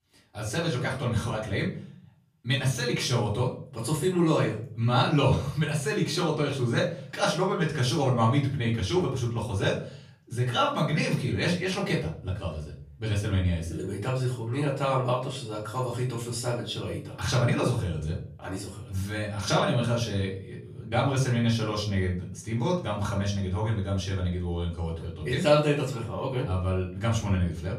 אז סביג' לוקח אותו למחורי הקלעים. מנסה לקשור אותו. בצופים הוא לא היה. מה? לא. מנסה לקשור אותו איכשהו זה. קרש לא באמת קשור, אבל מעמיד פני קשור ופשוט לא חוזר. זה קרב מגניב, כאילו, יש לו קטע לקרב הזה, ברסלמניה ה-10. למיטב זיכרוני, אתה אמרת שזה הקרב הכי טוב של סאבייד שראית. עכשיו, אני לא זוכר את זה. אני זוכר את זה. ועכשיו אני אומר לך שגם רסלמניה 3 נגד סטימבוט, גם 5 נגד הוגן וגם 7 נגד ווררים קרובי טובים. הצלת את עצמך, אוקיי. אבל, גם 8 נגד פלר.